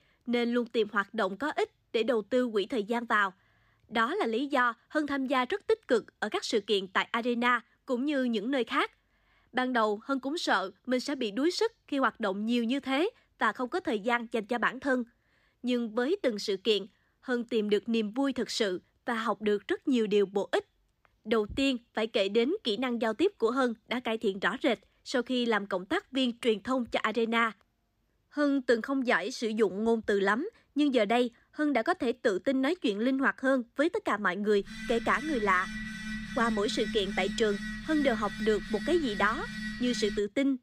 nên luôn tìm hoạt động có ích để đầu tư quỹ thời gian vào đó là lý do hơn tham gia rất tích cực ở các sự kiện tại arena cũng như những nơi khác ban đầu hơn cũng sợ mình sẽ bị đuối sức khi hoạt động nhiều như thế và không có thời gian dành cho bản thân nhưng với từng sự kiện hơn tìm được niềm vui thật sự và học được rất nhiều điều bổ ích đầu tiên phải kể đến kỹ năng giao tiếp của hơn đã cải thiện rõ rệt sau khi làm cộng tác viên truyền thông cho arena hưng từng không giỏi sử dụng ngôn từ lắm nhưng giờ đây hưng đã có thể tự tin nói chuyện linh hoạt hơn với tất cả mọi người kể cả người lạ qua mỗi sự kiện tại trường hưng đều học được một cái gì đó như sự tự tin